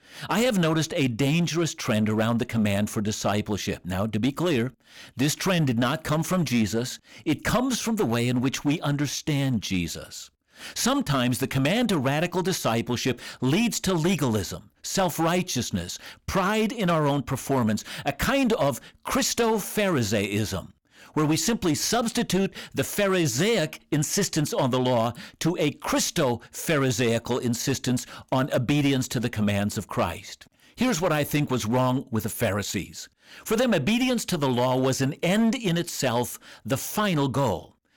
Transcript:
i have noticed a dangerous trend around the command for discipleship now to be clear this trend did not come from jesus it comes from the way in which we understand jesus sometimes the command to radical discipleship leads to legalism self righteousness pride in our own performance a kind of christo pharisaism where we simply substitute the Pharisaic insistence on the law to a Christo-Pharisaical insistence on obedience to the commands of Christ. Here's what I think was wrong with the Pharisees. For them, obedience to the law was an end in itself, the final goal.